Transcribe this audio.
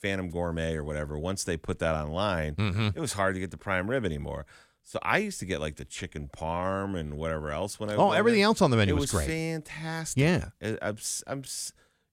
Gourmet or whatever. Once they put that online, mm-hmm. it was hard to get the prime rib anymore. So I used to get like the chicken parm and whatever else when I oh went. everything and else on the menu it was great, fantastic. Yeah, it, I'm am